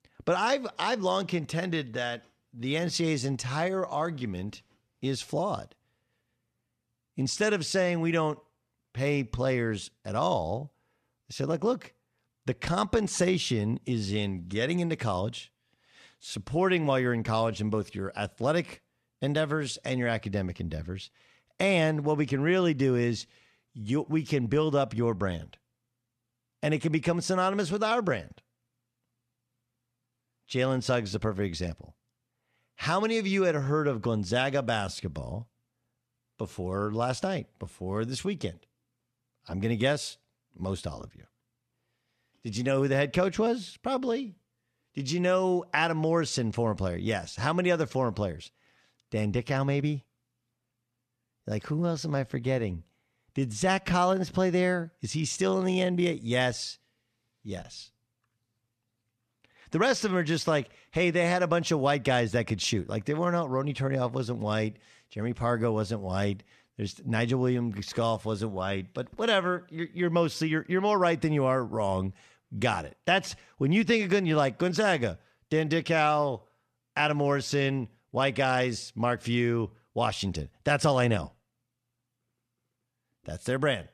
But I've I've long contended that the NCAA's entire argument is flawed. Instead of saying we don't pay players at all, they said like look. look the compensation is in getting into college, supporting while you're in college in both your athletic endeavors and your academic endeavors. And what we can really do is you, we can build up your brand and it can become synonymous with our brand. Jalen Suggs is a perfect example. How many of you had heard of Gonzaga basketball before last night, before this weekend? I'm going to guess most all of you. Did you know who the head coach was? Probably. Did you know Adam Morrison, foreign player? Yes. How many other foreign players? Dan Dickow, maybe? Like, who else am I forgetting? Did Zach Collins play there? Is he still in the NBA? Yes. Yes. The rest of them are just like, hey, they had a bunch of white guys that could shoot. Like they weren't out. Ronnie tourneyoff wasn't white. Jeremy Pargo wasn't white. There's Nigel Williams golf wasn't white. But whatever. You're you're mostly you're you're more right than you are wrong. Got it. That's when you think of good, you're like Gonzaga, Dan Dickel, Adam Morrison, White Guys, Mark View, Washington. That's all I know. That's their brand.